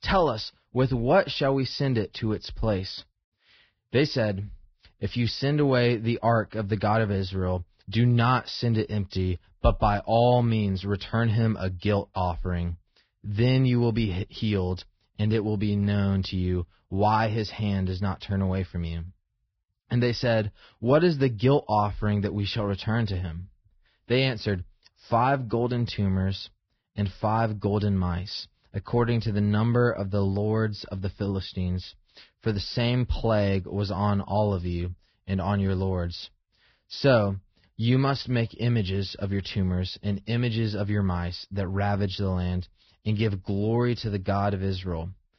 tell us with what shall we send it to its place They said if you send away the ark of the God of Israel do not send it empty but by all means return him a guilt offering then you will be healed, and it will be known to you why his hand does not turn away from you. And they said, What is the guilt offering that we shall return to him? They answered, Five golden tumors and five golden mice, according to the number of the lords of the Philistines. For the same plague was on all of you and on your lords. So you must make images of your tumors and images of your mice that ravage the land and give glory to the God of Israel